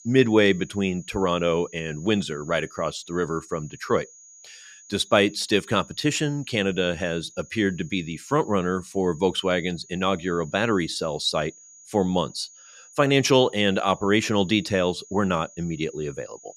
midway between Toronto and Windsor, right across the river from Detroit. Despite stiff competition, Canada has appeared to be the frontrunner for Volkswagen's inaugural battery cell site for months. Financial and operational details were not immediately available.